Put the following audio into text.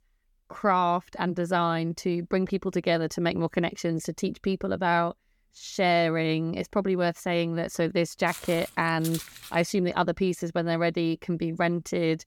craft and design to bring people together, to make more connections, to teach people about sharing. It's probably worth saying that so this jacket and I assume the other pieces when they're ready can be rented